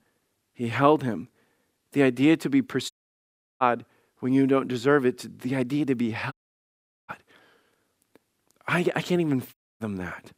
He held him. The idea to be pursued God when you don't deserve it, the idea to be held God. I, I can't even fathom that.